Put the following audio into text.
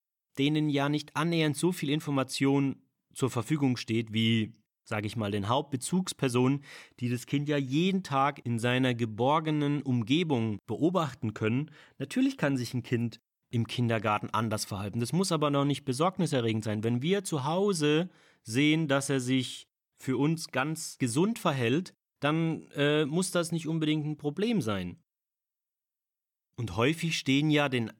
denen ja nicht annähernd so viel Information zur Verfügung steht wie, sage ich mal, den Hauptbezugspersonen, die das Kind ja jeden Tag in seiner geborgenen Umgebung beobachten können. Natürlich kann sich ein Kind im Kindergarten anders verhalten. Das muss aber noch nicht besorgniserregend sein. Wenn wir zu Hause sehen, dass er sich für uns ganz gesund verhält, dann äh, muss das nicht unbedingt ein Problem sein. Und häufig stehen ja den